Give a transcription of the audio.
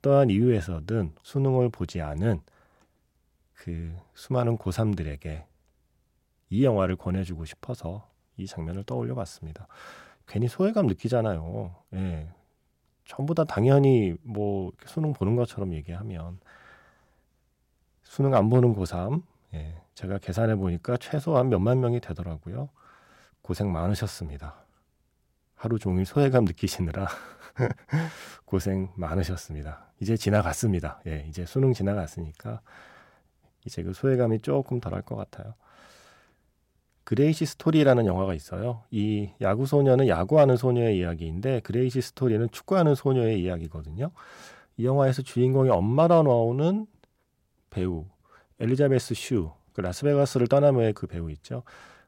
이유에서든 수능을 보지 않은 그 수많은 고3들에게 이 영화를 권해 주고 싶어서 이 장면을 떠올려 봤습니다. 괜히 소외감 느끼잖아요. 예. 전부 다 당연히 뭐 수능 보는 것처럼 얘기하면 수능 안 보는 고삼. 예. 제가 계산해 보니까 최소한 몇만 명이 되더라고요. 고생 많으셨습니다. 하루 종일 소외감 느끼시느라. 고생 많으셨습니다. 이제 지나갔습니다. 예. 이제 수능 지나갔으니까 이제 그 소외감이 조금 덜할 것 같아요. 그레이시 스토리라는 영화가 있어요. 이 야구 소녀는 야구하는 소녀의 이야기인데 그레이시 스토리는 축구하는 소녀의 이야기거든요. 이 영화에서 주인공이 엄마로 나오는 배우 엘리자베스 슈그 라스베가스를 떠나며의 그 배우 있죠.